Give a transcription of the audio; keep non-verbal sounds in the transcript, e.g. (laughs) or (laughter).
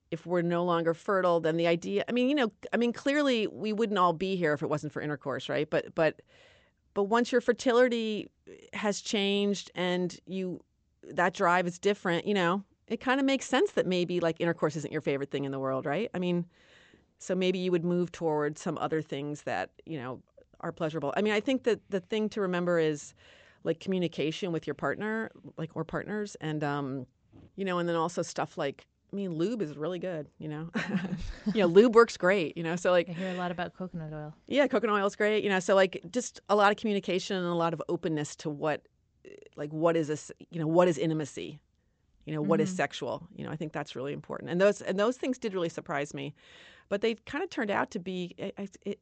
if we're no longer fertile, then the idea I mean, you know, I mean, clearly we wouldn't all be here if it wasn't for intercourse, right? But, but, but once your fertility has changed and you that drive is different, you know, it kind of makes sense that maybe, like, intercourse isn't your favorite thing in the world, right? I mean, so maybe you would move towards some other things that, you know, are pleasurable. I mean, I think that the thing to remember is like communication with your partner, like or partners and um you know and then also stuff like I mean lube is really good, you know. (laughs) you know, lube works great, you know. So like I hear a lot about coconut oil. Yeah, coconut oil is great, you know. So like just a lot of communication and a lot of openness to what like what is a you know, what is intimacy? You know, what mm-hmm. is sexual? You know, I think that's really important. And those and those things did really surprise me. But they kind of turned out to be it,